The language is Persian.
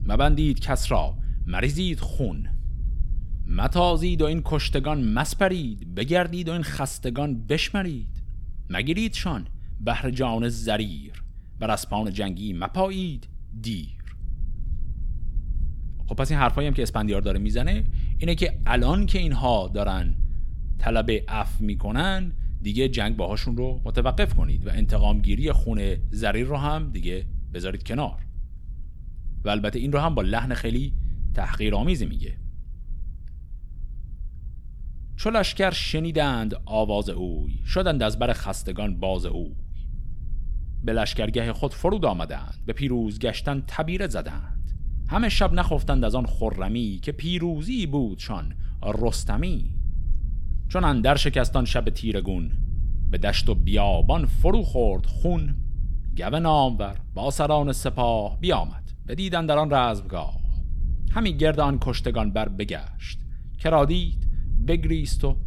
مبندید کس را مریزید خون متازید و این کشتگان مسپرید بگردید و این خستگان بشمرید مگیریدشان بهر جان زریر بر از جنگی مپایید دیر خب پس این حرفایی هم که اسپندیار داره میزنه اینه که الان که اینها دارن طلب اف میکنن دیگه جنگ باهاشون رو متوقف کنید و انتقام گیری خون زریر رو هم دیگه بذارید کنار و البته این رو هم با لحن خیلی تحقیرآمیزی میگه چو لشکر شنیدند آواز اوی شدند از بر خستگان باز اوی به لشکرگه خود فرود آمدند به پیروز گشتن تبیره زدند همه شب نخفتند از آن خرمی که پیروزی بود چون رستمی چون اندر شکستان شب تیرگون به دشت و بیابان فرو خورد خون گوه نامور با سران سپاه بیامد به در آن رزمگاه همی گرد آن کشتگان بر بگشت کرادید بگریست و